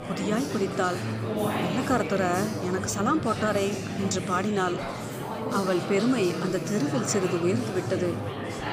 குதியாய் குதித்தாள் வெள்ளக்காரத்துற எனக்கு சலாம் போட்டாரே என்று பாடினாள் அவள் பெருமை அந்த தெருவில் சிறிது உயர்ந்து விட்டது